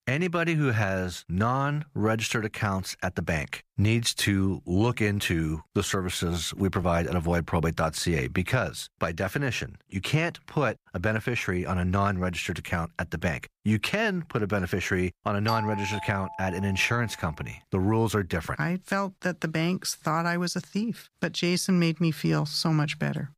Anybody who has non registered accounts at the bank needs to look into the services we provide at avoidprobate.ca because, by definition, you can't put a beneficiary on a non registered account at the bank. You can put a beneficiary on a non registered account at an insurance company. The rules are different. I felt that the banks thought I was a thief, but Jason made me feel so much better.